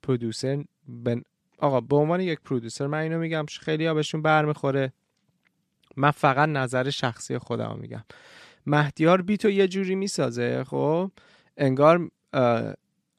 پرودوسر بن... آقا به عنوان یک پرودوسر من اینو میگم خیلی ها بهشون برمیخوره من فقط نظر شخصی خودم میگم مهدیار بیتو یه جوری میسازه خب انگار